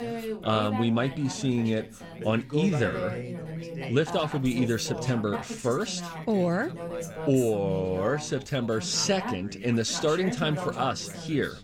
Um, we might be seeing it on either liftoff would be either September first or or September second, and the starting time for us here